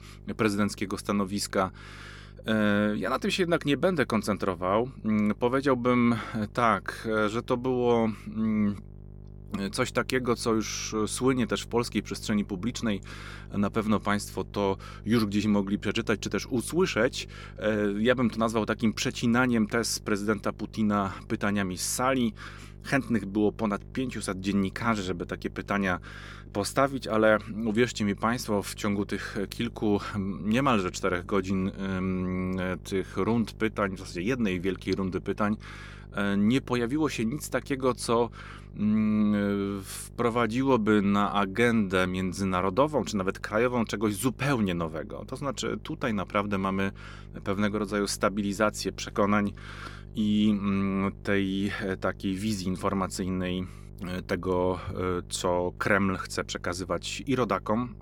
prezydenckiego stanowiska. Ja na tym się jednak nie będę koncentrował. Powiedziałbym tak, że to było. Coś takiego, co już słynie też w polskiej przestrzeni publicznej. Na pewno Państwo to już gdzieś mogli przeczytać czy też usłyszeć. Ja bym to nazwał takim przecinaniem test prezydenta Putina pytaniami z sali. Chętnych było ponad 500 dziennikarzy, żeby takie pytania postawić, ale uwierzcie mi Państwo, w ciągu tych kilku, niemalże czterech godzin, tych rund pytań, w zasadzie jednej wielkiej rundy pytań, nie pojawiło się nic takiego, co wprowadziłoby na agendę międzynarodową czy nawet krajową czegoś zupełnie nowego. To znaczy, tutaj naprawdę mamy pewnego rodzaju stabilizację przekonań i tej takiej wizji informacyjnej tego, co Kreml chce przekazywać i rodakom,